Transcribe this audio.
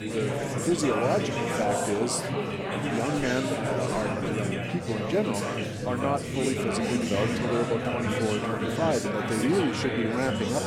the physiological fact is young men uh, or young people in general are not fully physically developed till they're about 24 or 25 and that they really should be ramping up